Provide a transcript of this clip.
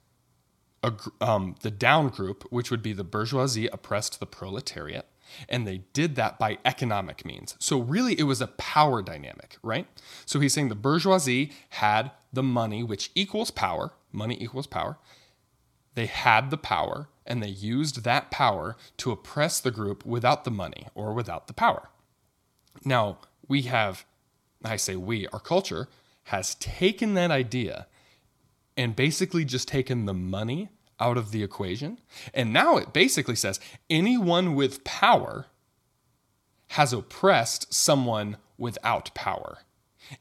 a, um, the down group, which would be the bourgeoisie, oppressed the proletariat, and they did that by economic means. So, really, it was a power dynamic, right? So, he's saying the bourgeoisie had the money, which equals power, money equals power, they had the power. And they used that power to oppress the group without the money or without the power. Now, we have, I say we, our culture, has taken that idea and basically just taken the money out of the equation. And now it basically says anyone with power has oppressed someone without power.